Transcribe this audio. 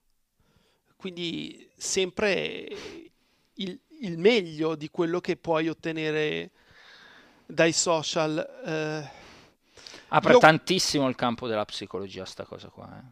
quindi sempre il, il meglio di quello che puoi ottenere dai social. Eh, Apre io... tantissimo il campo della psicologia questa cosa qua.